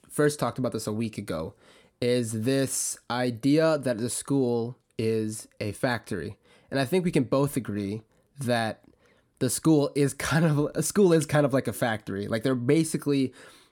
first talked about this a week ago is this idea that the school is a factory. And I think we can both agree that the school is kind of a school is kind of like a factory. Like they're basically